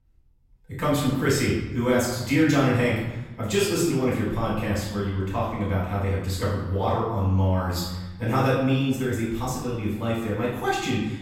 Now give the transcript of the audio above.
It comes from Chrissy, who asks, "Dear John and Hank." I've just listened to one of your podcasts where you were talking about how they have discovered water on Mars and how that means there is a possibility of life there. My question